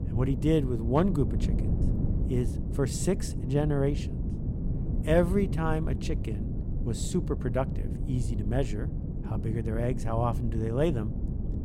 And what he did with one group of chickens is for six generations, every time a chicken was super productive, easy to measure, how big are their eggs, how often do they lay them,